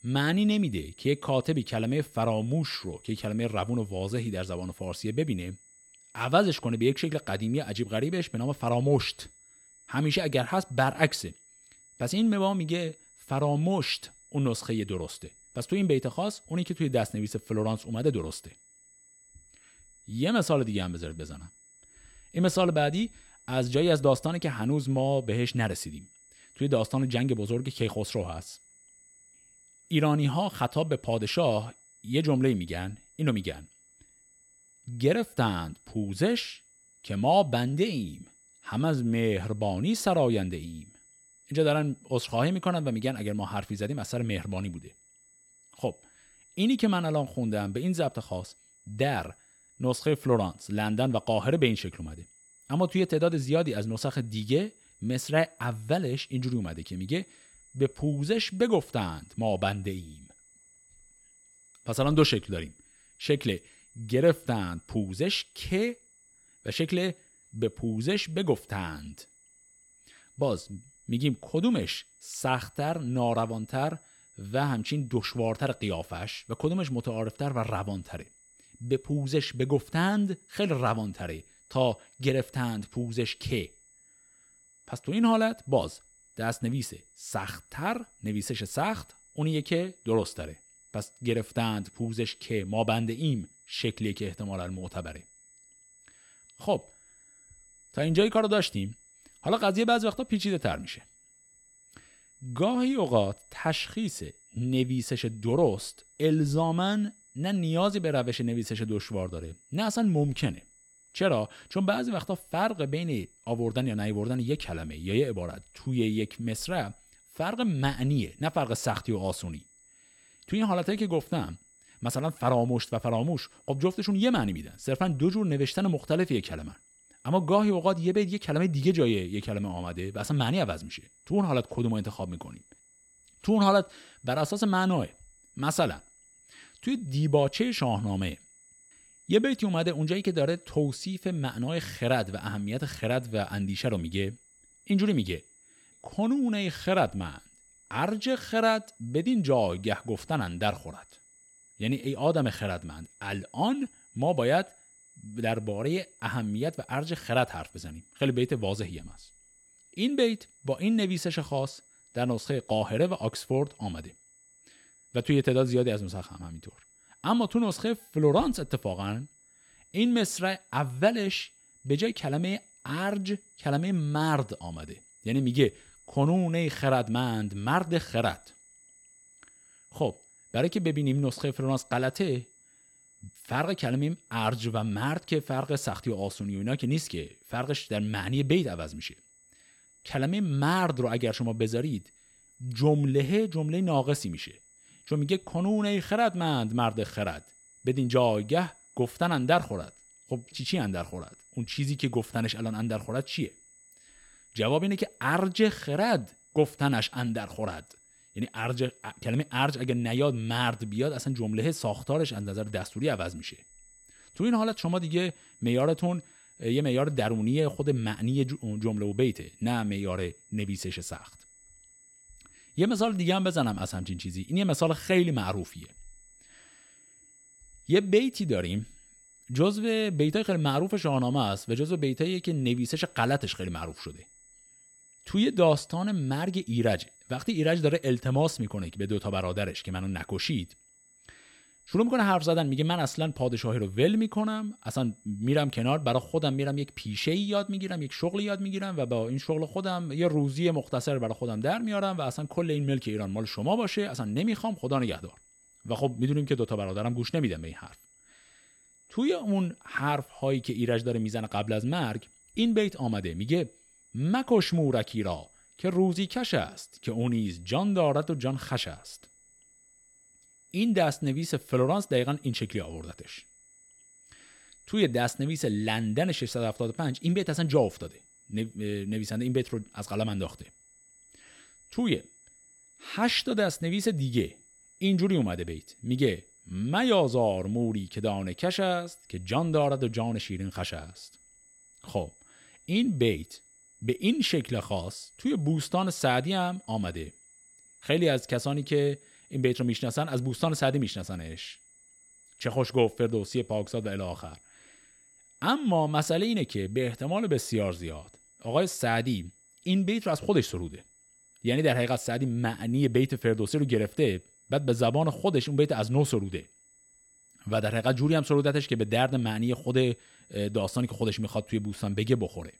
معنی نمیده که یک کاتبی کلمه فراموش رو که یک کلمه روون و واضحی در زبان فارسیه ببینه عوضش کنه به یک شکل قدیمی عجیب غریبش به نام فراموشت همیشه اگر هست برعکسه پس این مبا میگه فراموشت اون نسخه درسته پس تو این بیت خاص اونی که توی دستنویس فلورانس اومده درسته یه مثال دیگه هم بذارید بزنم این مثال بعدی از جایی از داستانی که هنوز ما بهش نرسیدیم توی داستان جنگ بزرگ کیخسرو هست ایرانی ها خطاب به پادشاه یه جمله میگن اینو میگن گرفتند پوزش که ما بنده ایم هم از مهربانی سراینده ایم اینجا دارن عذرخواهی میکنن و میگن اگر ما حرفی زدیم اثر مهربانی بوده خب اینی که من الان خوندم به این ضبط خاص در نسخه فلورانس لندن و قاهره به این شکل اومده اما توی تعداد زیادی از نسخ دیگه مصره اولش اینجوری اومده که میگه به پوزش بگفتند ما بنده ایم پس الان دو شکل داریم شکل گرفتند پوزش که و شکل به پوزش بگفتند باز میگیم کدومش سختتر ناروانتر و همچین دشوارتر قیافش و کدومش متعارفتر و روانتره به پوزش بگفتند خیلی روانتره تا گرفتند پوزش که پس تو این حالت باز دست نویس سختتر نویسش سخت اونیه که درست داره پس گرفتند پوزش که ما بند ایم شکلی که احتمال معتبره خب تا اینجا ای کار رو داشتیم حالا قضیه بعضی وقتا پیچیده تر میشه گاهی اوقات تشخیص نویسش درست الزامن نه نیازی به روش نویسش دشوار داره نه اصلا ممکنه چرا چون بعضی وقتا فرق بین آوردن یا نیاوردن یک کلمه یا یه عبارت توی یک مصرع فرق معنیه نه فرق سختی و آسونی توی این حالتایی که گفتم مثلا فراموش و فراموش خب جفتشون یه معنی میدن صرفا دو جور نوشتن مختلف یک کلمه اما گاهی اوقات یه به یک کلمه دیگه جای یک کلمه آمده و اصلا معنی عوض میشه تو اون حالت کدوم انتخاب میکنیم تو اون حالت بر اساس معنای مثلا توی دیباچه شاهنامه یه بیتی اومده اونجایی که داره توصیف معنای خرد و اهمیت خرد و اندیشه رو میگه اینجوری میگه کنون خرد مند ارج خرد بدین جایگه گفتن اندر خورد یعنی ای آدم خردمند الان ما باید درباره اهمیت و ارج خرد حرف بزنیم خیلی بیت واضحی هم است این بیت با این نویسش خاص در نسخه قاهره و آکسفورد آمده و توی تعداد زیادی از نسخه هم همینطور اما تو نسخه فلورانس اتفاقا این مصرع اولش به جای کلمه ارج کلمه مرد آمده یعنی میگه کنون خردمند مرد خرد خب برای که ببینیم نسخه فلورانس غلطه فرق کلمه ارج و مرد که فرق سختی و آسونی و اینا که نیست که فرقش در معنی بیت عوض میشه کلمه مرد رو اگر شما بذارید جمله جمله ناقصی میشه چون میگه کانون خرد مند مرد خرد بدین جایگه گفتن اندر خورد خب چی چی اندر خورد اون چیزی که گفتنش الان اندر خورد چیه جواب اینه که ارج خرد گفتنش اندر خورد یعنی ارج کلمه ارج اگه نیاد مرد بیاد اصلا جمله ساختارش از نظر دستوری عوض میشه تو این حالت شما دیگه میارتون یه معیار درونی خود معنی جمله و بیته نه میار نویسش سخت یه مثال دیگه هم بزنم از همچین چیزی این یه مثال خیلی معروفیه یه بیتی داریم جزو بیتای خیلی معروف شاهنامه است و جزو بیت که نویسش غلطش خیلی معروف شده توی داستان مرگ ایرج وقتی ایرج داره التماس میکنه که به دوتا برادرش که منو نکشید شروع میکنه حرف زدن میگه من اصلا پادشاهی رو ول میکنم اصلا میرم کنار برای خودم میرم یک پیشه ای یاد میگیرم یک شغل یاد میگیرم و با این شغل خودم یه روزی مختصر برای خودم در میارم و اصلا کل این ملک ایران مال شما باشه اصلا نمیخوام خدا نگهدار و خب میدونیم که دوتا برادرم گوش نمیدن به این حرف توی اون حرف هایی که ایرج داره میزنه قبل از مرگ این بیت آمده میگه مکش مورکی را که روزی کش است که اونیز جان دارد و جان خش است این دستنویس فلورانس دقیقا این شکلی آوردتش توی دستنویس لندن 675 این بیت اصلا جا افتاده نو... نویسنده این بیت رو از قلم انداخته توی هشت دستنویس دیگه اینجوری اومده بیت میگه میازار موری که دانه کش است که جان دارد و جان شیرین خش است خب این بیت به این شکل خاص توی بوستان سعدی هم آمده خیلی از کسانی که این بیت رو میشناسن از بوستان سعدی میشناسنش چه خوش گفت فردوسی پاکزاد و الاخر اما مسئله اینه که به احتمال بسیار زیاد آقای سعدی این بیت رو از خودش سروده یعنی در حقیقت سعدی معنی بیت فردوسی رو گرفته بعد به زبان خودش اون بیت از نو سروده و در حقیقت جوری هم سرودتش که به درد معنی خود داستانی که خودش میخواد توی بوستان بگه بخوره